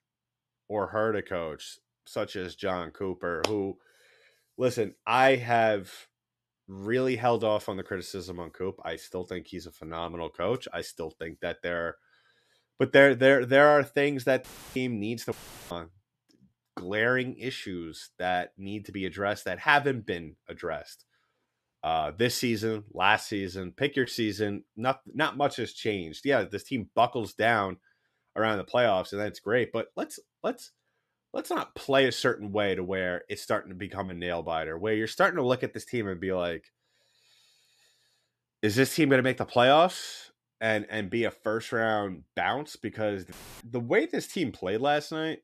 or heard a coach such as John Cooper, who listen, I have really held off on the criticism on Coop. I still think he's a phenomenal coach. I still think that there, are, but there, there, there are things that team needs to on glaring issues that need to be addressed that haven't been addressed uh this season last season pick your season not not much has changed yeah this team buckles down around the playoffs and that's great but let's let's let's not play a certain way to where it's starting to become a nail biter where you're starting to look at this team and be like is this team going to make the playoffs and and be a first round bounce because that the way this team played last night